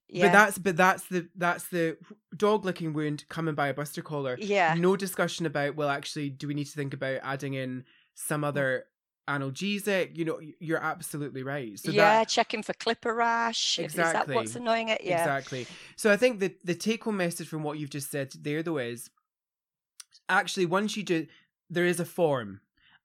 yeah. But that's but that's the that's the dog licking wound coming by a buster collar. Yeah. No discussion about, well actually do we need to think about adding in some other analgesic? You know, you're absolutely right. So yeah, that, checking for clipper rash. Exactly. Is that what's annoying it? Yeah. Exactly. So I think the the take home message from what you've just said there though is actually once you do there is a form.